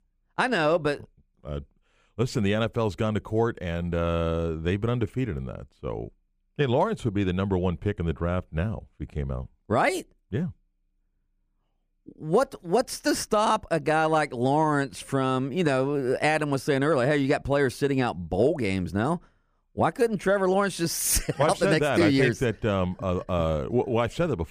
I know, but. Uh, Listen, the NFL's gone to court, and uh, they've been undefeated in that. So, hey, Lawrence would be the number one pick in the draft now if he came out. Right? Yeah. What What's to stop a guy like Lawrence from you know? Adam was saying earlier, hey, you got players sitting out bowl games now. Why couldn't Trevor Lawrence just? Well, out the next two I the that. I think that. Well, I've said that